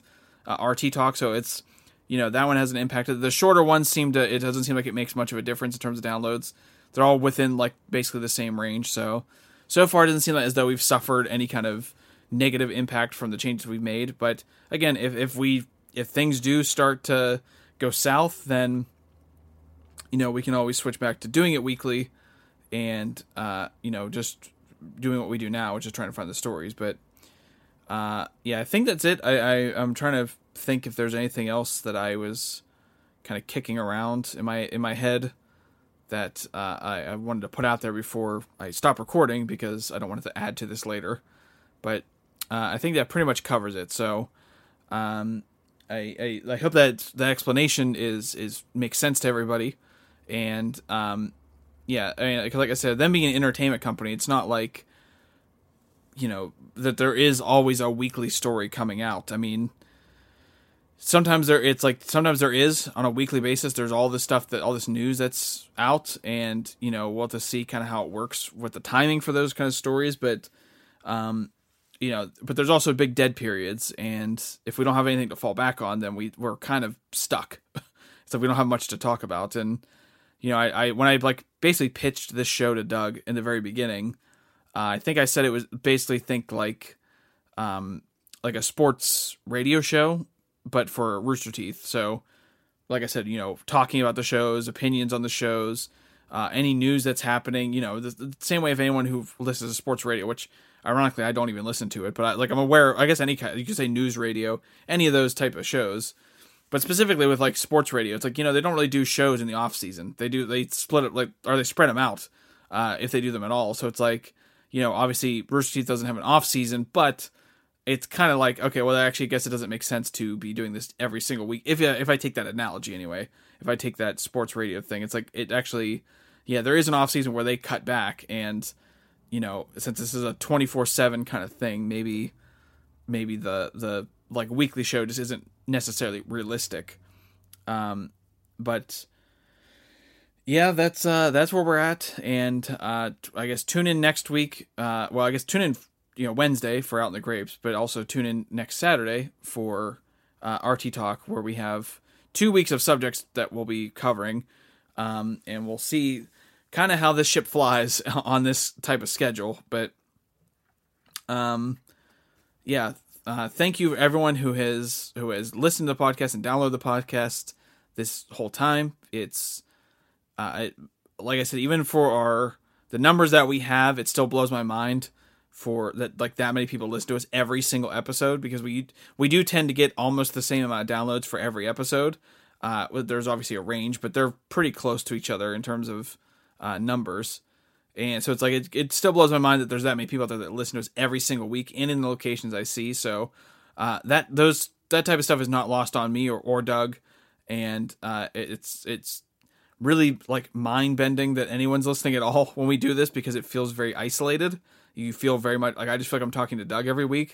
uh, RT talk so it's you know that one has an impact the shorter ones seem to it doesn't seem like it makes much of a difference in terms of downloads they're all within like basically the same range so so far it doesn't seem like as though we've suffered any kind of negative impact from the changes we've made but again if if we if things do start to go south, then you know, we can always switch back to doing it weekly and uh, you know, just doing what we do now, which is trying to find the stories. But uh, yeah, I think that's it. I, I, I'm trying to think if there's anything else that I was kinda of kicking around in my in my head that uh, I, I wanted to put out there before I stop recording because I don't want it to add to this later. But uh, I think that pretty much covers it. So um I, I, I hope that the explanation is is makes sense to everybody. And um yeah, I mean, like I said, them being an entertainment company, it's not like you know, that there is always a weekly story coming out. I mean sometimes there it's like sometimes there is on a weekly basis. There's all this stuff that all this news that's out and you know, we'll have to see kinda how it works with the timing for those kind of stories, but um you know but there's also big dead periods and if we don't have anything to fall back on then we, we're kind of stuck so like we don't have much to talk about and you know I, I when i like basically pitched this show to doug in the very beginning uh, i think i said it was basically think like um like a sports radio show but for rooster teeth so like i said you know talking about the shows opinions on the shows uh Any news that's happening, you know, the, the same way of anyone who listens to sports radio, which ironically I don't even listen to it, but I like I'm aware, I guess any kind you could say news radio, any of those type of shows, but specifically with like sports radio, it's like, you know, they don't really do shows in the off season. They do, they split it, like, or they spread them out uh, if they do them at all. So it's like, you know, obviously Rooster Teeth doesn't have an off season, but it's kind of like, okay, well, I actually guess it doesn't make sense to be doing this every single week. If, if I take that analogy anyway, if I take that sports radio thing, it's like it actually, yeah, there is an off season where they cut back and, you know, since this is a 24 seven kind of thing, maybe, maybe the, the like weekly show just isn't necessarily realistic. Um, but yeah, that's, uh, that's where we're at. And, uh, I guess tune in next week. Uh, well, I guess tune in you know, Wednesday for out in the grapes, but also tune in next Saturday for uh, RT Talk, where we have two weeks of subjects that we'll be covering, um, and we'll see kind of how this ship flies on this type of schedule. But um, yeah, uh, thank you everyone who has who has listened to the podcast and downloaded the podcast this whole time. It's uh, it, like I said, even for our the numbers that we have, it still blows my mind for that like that many people listen to us every single episode because we we do tend to get almost the same amount of downloads for every episode uh there's obviously a range but they're pretty close to each other in terms of uh, numbers and so it's like it, it still blows my mind that there's that many people out there that listen to us every single week and in the locations i see so uh, that those that type of stuff is not lost on me or, or doug and uh, it's it's really like mind bending that anyone's listening at all when we do this because it feels very isolated you feel very much like I just feel like I'm talking to Doug every week.